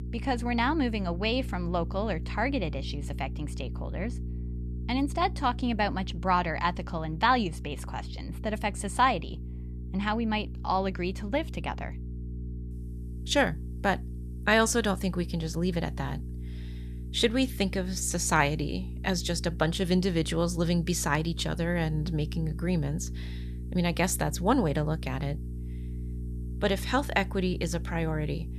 because we're now moving away from local or targeted issues affecting stakeholders and instead talking about much broader ethical and values based questions that affect society and how we might all agree to live together. Sure, but I also don't think we can just leave it at that. Should we think of society as just a bunch of individuals living beside each other and making agreements? I mean I guess that's one way to look at it. But if health equity is a priority,